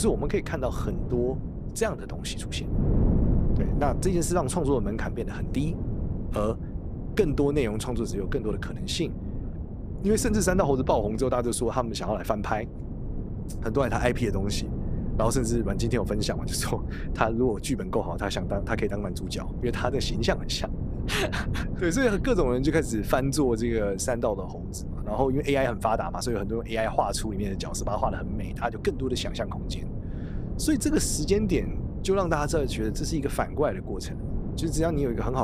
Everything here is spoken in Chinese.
我们可以看到很多这样的东西出现了。对，那这件事让创作的门槛变得很低，而更多内容创作者有更多的可能性，因为甚至三大猴子爆红之后，大家都说他们想要来翻拍。很多人他 IP 的东西，然后甚至阮今天有分享嘛，就说他如果剧本够好，他想当他可以当男主角，因为他的形象很像。对，所以各种人就开始翻做这个三道的猴子嘛。然后因为 AI 很发达嘛，所以有很多人 AI 画出里面的角色，把它画得很美，它就更多的想象空间。所以这个时间点就让大家在觉得这是一个反过来的过程，就是只要你有一个很